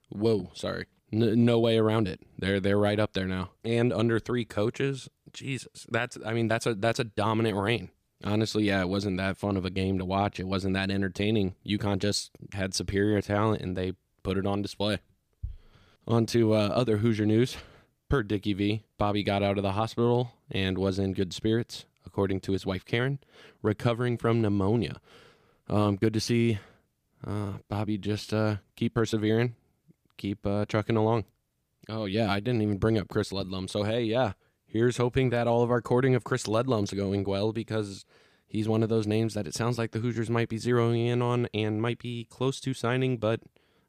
Whoa, sorry, N- no way around it. They're they're right up there now. And under three coaches, Jesus, that's I mean that's a that's a dominant reign. Honestly, yeah, it wasn't that fun of a game to watch. It wasn't that entertaining. UConn just had superior talent, and they put it on display. On to uh, other Hoosier news. Per Dickie V, Bobby got out of the hospital and was in good spirits, according to his wife, Karen, recovering from pneumonia. Um, good to see uh, Bobby just uh, keep persevering, keep uh, trucking along. Oh, yeah, I didn't even bring up Chris Ledlum. So, hey, yeah, here's hoping that all of our courting of Chris Ledlum's going well because he's one of those names that it sounds like the Hoosiers might be zeroing in on and might be close to signing. But